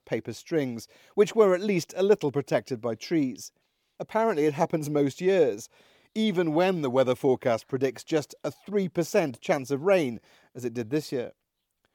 paper strings, which were at least a little protected by trees. Apparently, it happens most years, even when the weather forecast predicts just a 3% chance of rain, as it did this year.